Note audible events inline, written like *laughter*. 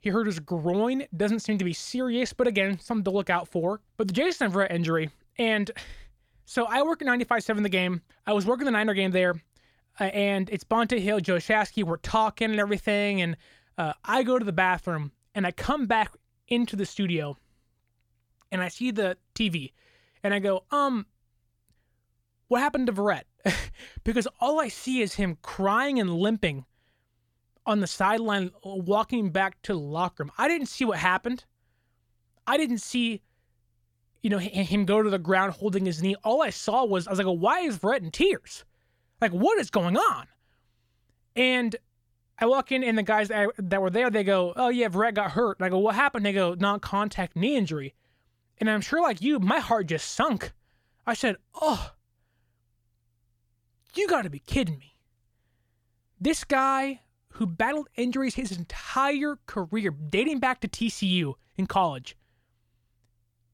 he hurt his groin. Doesn't seem to be serious, but again, something to look out for. But the Jason Verrett injury. And so I work in 95-7. The game I was working the Niner game there. Uh, and it's Bonte Hill, Joe Shasky. we're talking and everything. And uh, I go to the bathroom and I come back into the studio and I see the TV and I go, um, what happened to Verrett? *laughs* because all I see is him crying and limping on the sideline, walking back to the locker room. I didn't see what happened. I didn't see, you know, h- him go to the ground holding his knee. All I saw was, I was like, why is Verrett in tears? Like, what is going on? And I walk in, and the guys that, I, that were there, they go, Oh, yeah, Vrek got hurt. And I go, What happened? They go, Non contact knee injury. And I'm sure, like you, my heart just sunk. I said, Oh, you got to be kidding me. This guy who battled injuries his entire career, dating back to TCU in college